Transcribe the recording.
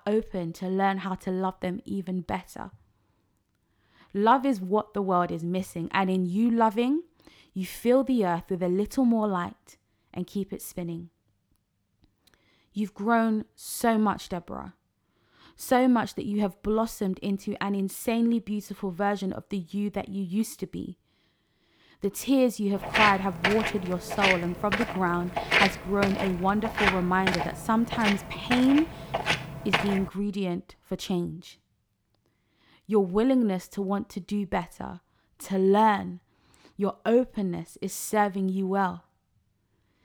open to learn how to love them even better. Love is what the world is missing, and in you loving, you fill the earth with a little more light and keep it spinning. You've grown so much, Deborah, so much that you have blossomed into an insanely beautiful version of the you that you used to be. The tears you have cried have watered your soul, and from the ground has grown a wonderful reminder that sometimes pain is the ingredient for change. Your willingness to want to do better, to learn, your openness is serving you well.